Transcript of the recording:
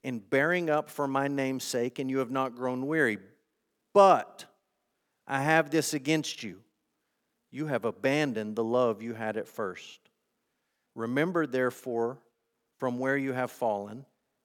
And bearing up for my name's sake, and you have not grown weary. But I have this against you you have abandoned the love you had at first. Remember, therefore, from where you have fallen,